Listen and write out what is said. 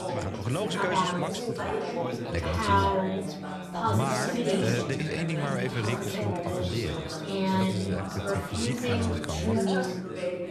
We gaan door. Logische keuzes, Max, goed gedaan. Lekker, Maxie. Maar uh, er is één ding waar we even Rick op moeten attenderen, denk ik. En dat is eigenlijk het uh, fysiek van Jord kan, Want.